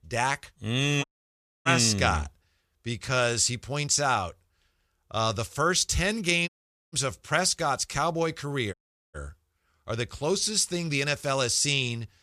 Dak mm. Prescott, because he points out uh, the first ten games of Prescott's cowboy career are the closest thing the NFL has seen